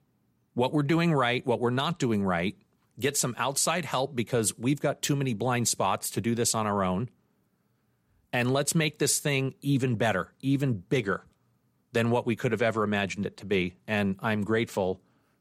what we're doing right, what we're not doing right, get some outside help because we've got too many blind spots to do this on our own. And let's make this thing even better, even bigger. Than what we could have ever imagined it to be, and I'm grateful